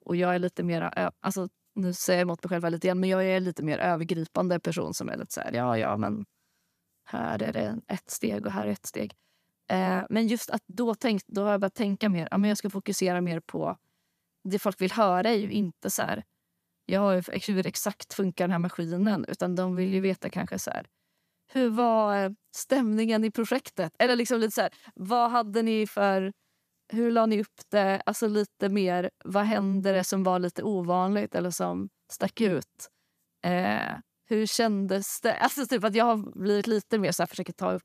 och jag är lite mer, alltså nu säger jag mot mig själv lite igen, men jag är lite mer övergripande person som är lite såhär, ja ja men här är det ett steg och här är ett steg men just att då, tänkt, då har jag börjat tänka mer. Ja, men jag ska fokusera mer på Det folk vill höra är ju inte... så. Hur exakt funkar den här maskinen? Utan De vill ju veta kanske... så här, Hur var stämningen i projektet? Eller liksom lite så här, Vad hade ni för... Hur lade ni upp det? Alltså lite mer, Vad hände det som var lite ovanligt eller som stack ut? Eh, hur kändes det? Alltså typ att Jag har blivit lite mer... Jag försöker ta